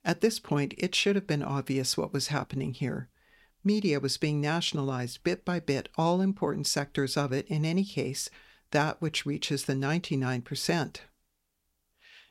at this point it should have been obvious what was happening here. media was being nationalized bit by bit all important sectors of it in any case that which reaches the ninety nine percent